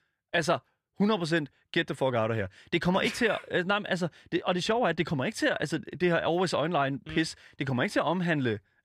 Mm. Altså, 100% get the fuck out of her. Det kommer mm. ikke til at... Nej, altså, det, og det sjove er, at det kommer ikke til at... Altså, det her Always online piss, mm. det kommer ikke til at omhandle...